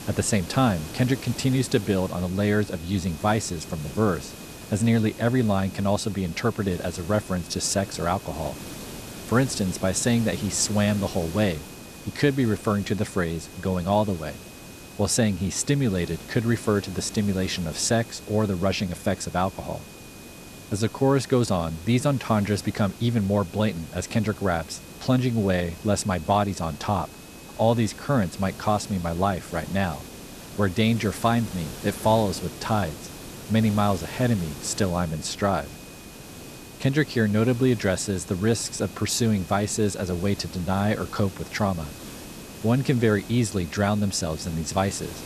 At the same time, Kendrick continues to build on the layers of using vices from the verse, as nearly every line can also be interpreted as a reference to sex or alcohol. For instance, by saying that he swam the whole way, he could be referring to the phrase, going all the way, while saying he stimulated could refer to the stimulation of sex or the rushing effects of alcohol. As the chorus goes on, these entendres become even more blatant as Kendrick raps, plunging away, lest my body's on top. All these currents might cost me my life right now. Where danger finds me, it follows with tides. Many miles ahead of me, still I'm in stride. Kendrick here notably addresses the risks of pursuing vices as a way to deny or cope with trauma. One can very easily drown themselves in these vices,